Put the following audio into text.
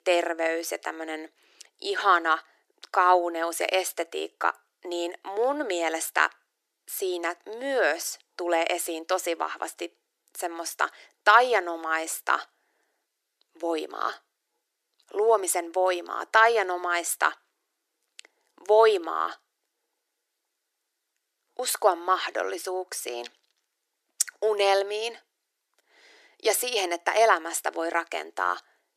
terveys ja tämmöinen ihana kauneus ja estetiikka, niin mun mielestä siinä myös tulee esiin tosi vahvasti semmoista taianomaista voimaa, luomisen voimaa, taianomaista voimaa uskoa mahdollisuuksiin unelmiin ja siihen, että elämästä voi rakentaa